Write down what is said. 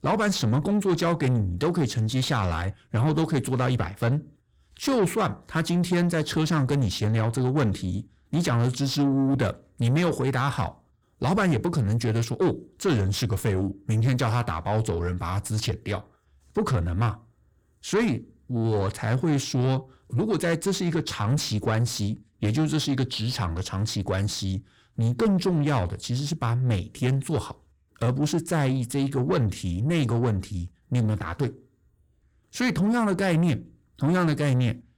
老板什么工作交给你，你都可以承接下来，然后都可以做到一百分。就算他今天在车上跟你闲聊这个问题，你讲的支支吾吾的，你没有回答好，老板也不可能觉得说哦，这人是个废物，明天叫他打包走人，把他资遣掉，不可能嘛？所以我才会说。如果在这是一个长期关系，也就是这是一个职场的长期关系，你更重要的其实是把每天做好，而不是在意这一个问题、那一个问题你有没有答对。所以同样的概念，同样的概念